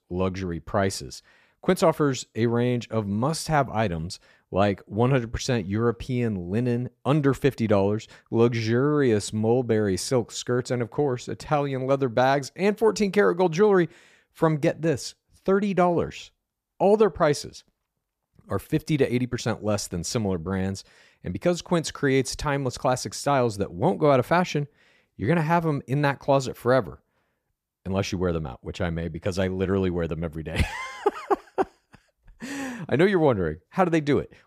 luxury prices. Quince offers a range of must-have items. Like 100% European linen, under $50, luxurious mulberry silk skirts, and of course, Italian leather bags and 14 karat gold jewelry from get this, $30. All their prices are 50 to 80% less than similar brands. And because Quince creates timeless classic styles that won't go out of fashion, you're gonna have them in that closet forever, unless you wear them out, which I may because I literally wear them every day. I know you're wondering, how do they do it?